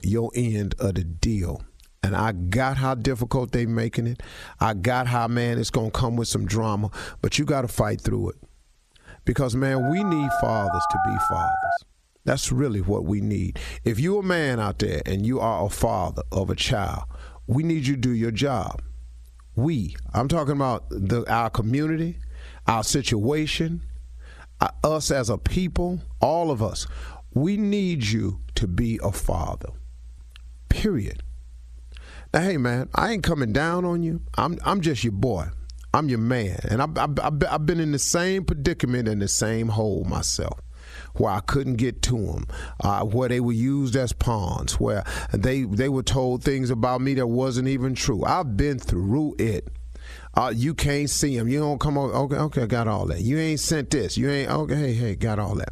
your end of the deal. And I got how difficult they making it. I got how man it's going to come with some drama, but you got to fight through it. Because man, we need fathers to be fathers. That's really what we need. If you a man out there and you are a father of a child, we need you to do your job. We, I'm talking about the our community, our situation, us as a people, all of us. We need you to be a father. Period. Now, hey man, I ain't coming down on you. I'm, I'm just your boy. I'm your man, and I, I, I've been in the same predicament and the same hole myself, where I couldn't get to him. Uh, where they were used as pawns, where they, they were told things about me that wasn't even true. I've been through it. Uh, you can't see them. You don't come on. Okay, okay, I got all that. You ain't sent this. You ain't. Okay, hey, hey, got all